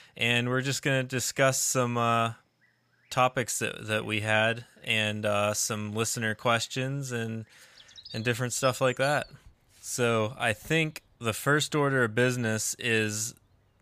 and we're just gonna discuss some uh, topics that, that we had and uh, some listener questions and and different stuff like that so I think... The first order of business is